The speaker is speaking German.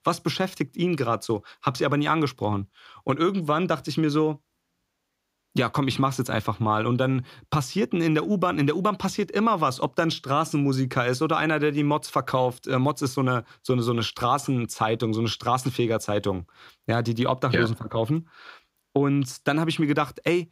was beschäftigt ihn gerade so? Habe sie aber nie angesprochen. Und irgendwann dachte ich mir so, ja komm, ich mach's jetzt einfach mal. Und dann passierten in der U-Bahn, in der U-Bahn passiert immer was, ob dann Straßenmusiker ist oder einer, der die Mods verkauft. Mods ist so eine so eine, so eine Straßenzeitung, so eine Straßenfegerzeitung, ja, die die Obdachlosen ja. verkaufen. Und dann habe ich mir gedacht, ey,